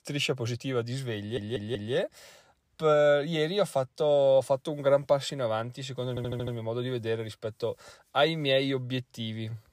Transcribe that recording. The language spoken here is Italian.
positiva di sveglie per, ieri ho fatto, ho fatto un gran passo in avanti secondo il mio modo di vedere rispetto ai miei obiettivi